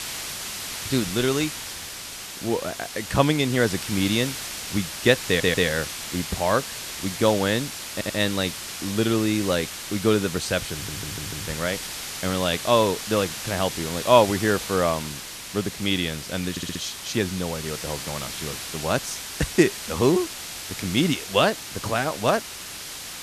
dude. Literally, w- coming in here as a comedian, we get there, we park. We go in and, like, literally, like, we go to the reception thing, right? And we're like, oh, they're like, can I help you? I'm like, oh, we're here for, um, we're the comedians. And the sh- she has no idea what the hell's going on. She goes, the what's the who? The comedian, what the clown, what?